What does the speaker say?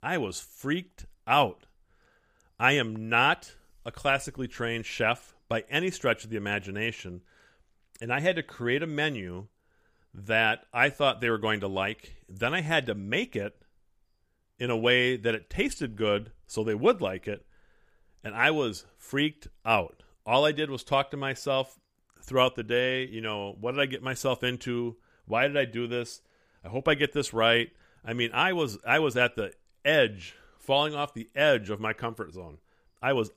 I was freaked out. I am not a classically trained chef by any stretch of the imagination. And I had to create a menu that I thought they were going to like. Then I had to make it in a way that it tasted good so they would like it. And I was freaked out. All I did was talk to myself throughout the day you know what did i get myself into why did i do this i hope i get this right i mean i was i was at the edge falling off the edge of my comfort zone i was